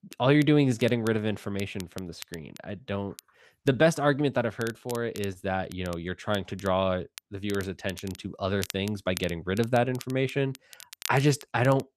all you're doing is getting rid of information from the screen. I don't the best argument that I've heard for it is that, you know, you're trying to draw the viewer's attention to other things by getting rid of that information. I just I don't